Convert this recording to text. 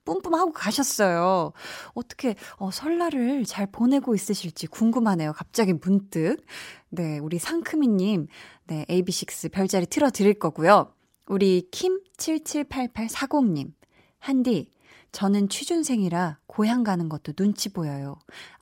뿜뿜 하고 가셨어요. 어떻게 어 설날을 잘 보내고 있으실지 궁금하네요. 갑자기 문득, 네, 우리 상크미님, 네, AB6X 별자리 틀어드릴 거고요. 우리, 김778840님. 한디, 저는 취준생이라 고향 가는 것도 눈치 보여요.